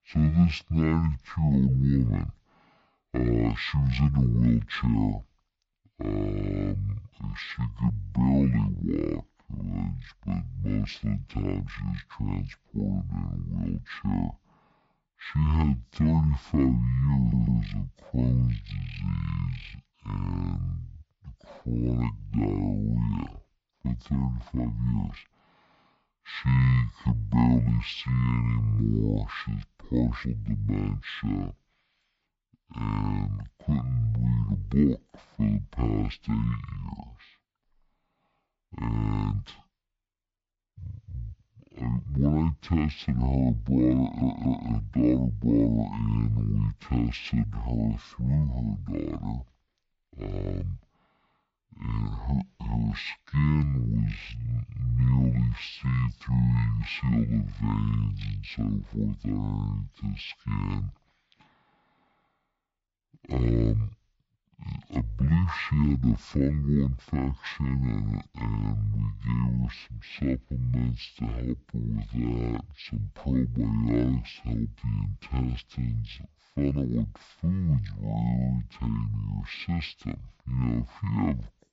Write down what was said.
so this 92 year old woman uh, she was in a wheelchair um, she could barely walk but most of the time she was transported in a wheelchair she had 35 years of crohn's disease and chronic diarrhea for 35 years she could barely see anymore she has partial dementia and couldn't read a book for the past eight years and I, when i tested her brought her a daughter brought her in we tested her through her daughter um, and her, her skin was nearly see-through. You could see all the veins and so forth underneath the skin. Um, I believe she had a fungal infection, and, and we gave her some supplements to help her with that, some probiotics to help the intestines, found out what foods were irritating her system. You know, if you have